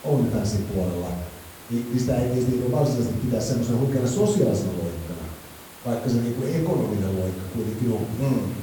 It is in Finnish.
OnlyFansin puolella, niin ni sitä ei tietysti voi varsinaisesti pitää semmoisena huikeana sosiaalisena loikkana, vaikka se niinku ekonominen loikka kuitenkin onkin. Mm.